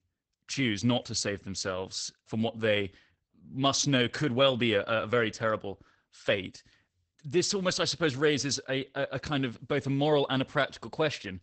choose not to save themselves from what they must know could well be a, a very terrible fate. This almost, I suppose, raises a, a, a kind of both a moral and a practical question